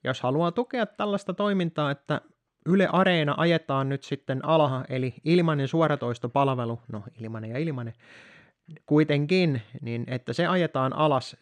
Jos haluaa tukea tällaista toimintaa, että Yle Areena ajetaan nyt sitten alha, eli ilmanen suoratoistopalvelu, no ilmanen ja ilmanen, kuitenkin, niin että se ajetaan alas